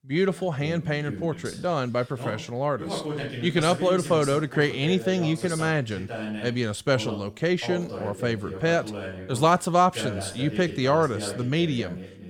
beautiful hand painted portrait done by professional artists. You can upload a photo to create anything you can imagine, maybe in a special location or a favorite pet. There's lots of options. You pick the artist, the medium,